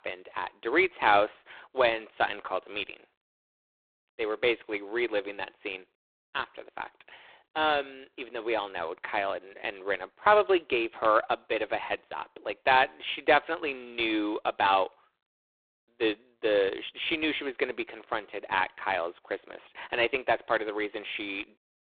at Dorit's house when Sutton called a meeting. They were basically reliving that scene after the fact, um even though we all know Kyle and, and Rena probably gave her a bit of a heads up like that. She definitely knew about. The, the she knew she was going to be confronted at kyle's christmas and i think that's part of the reason she